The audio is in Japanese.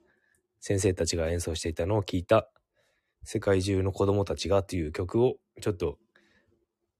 先生たちが演奏していたのを聴いた「世界中の子供たちが」という曲をちょっと